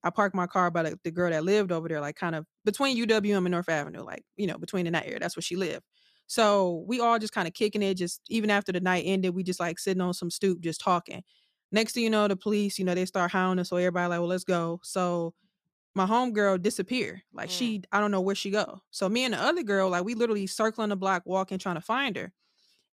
I parked my car by the, the girl that lived over there, like kind of between UWM and North Avenue, like, you know, between the night area. That's where she lived. So we all just kind of kicking it. Just even after the night ended, we just like sitting on some stoop, just talking. Next thing you know, the police, you know, they start hounding. So everybody like, well, let's go. So my homegirl disappeared. Like yeah. she, I don't know where she go. So me and the other girl, like, we literally circling the block, walking, trying to find her.